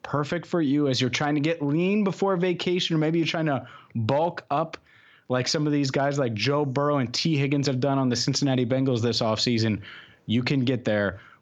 Perfect for you as you're trying to get lean before vacation, or maybe you're trying to bulk up like some of these guys like Joe Burrow and T Higgins have done on the Cincinnati Bengals this offseason, you can get there